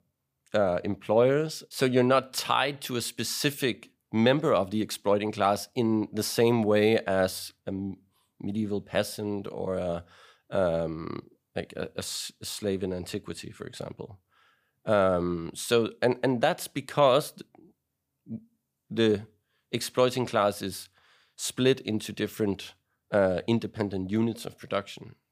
uh, employers so you're not tied to a specific member of the exploiting class in the same way as a m- medieval peasant or a, um, like a, a, s- a slave in antiquity for example um, so and and that's because th- the Exploiting classes split into different uh, independent units of production.